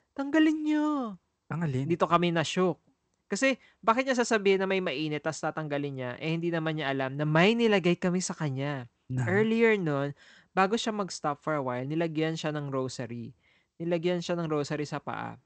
Tanggalin niyo. Tangalin. Dito kami na shock. Kasi bakit niya sasabihin na may mainit at tatanggalin niya eh hindi naman niya alam na may nilagay kami sa kanya. Nah. Earlier noon, bago siya magstop for a while, nilagyan siya ng rosary. Nilagyan siya ng rosary sa paa.